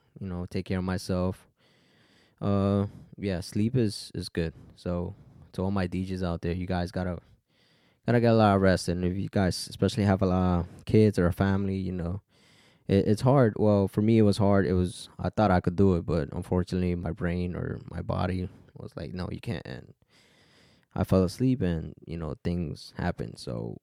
you know, take care of myself. Uh, yeah, sleep is is good. So to all my DJs out there, you guys gotta gotta get a lot of rest, and if you guys especially have a lot of kids or a family, you know. It's hard. Well, for me it was hard. It was I thought I could do it, but unfortunately my brain or my body was like, No, you can't and I fell asleep and, you know, things happened. So,